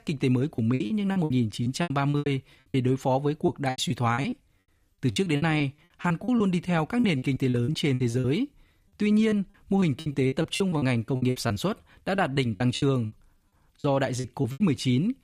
kinh tế mới của Mỹ những năm 1930 để đối phó với cuộc đại suy thoái. Từ trước đến nay, Hàn Quốc luôn đi theo các nền kinh tế lớn trên thế giới. Tuy nhiên, mô hình kinh tế tập trung vào ngành công nghiệp sản xuất đã đạt đỉnh tăng trưởng. Do đại dịch COVID-19,